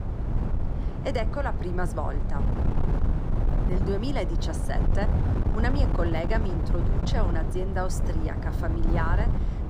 Ed ecco la prima svolta. Nel 2017 una mia collega mi introduce a un'azienda austriaca familiare